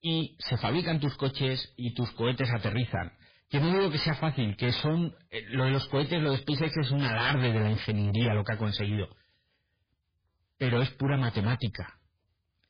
y se fabrican tus coches y tus cohetes aterrizan que no digo que sea fácil que son lo de los cohetes lo de Spacex es un alarde de la ingeniería lo que ha conseguido. Pero es pura matemática.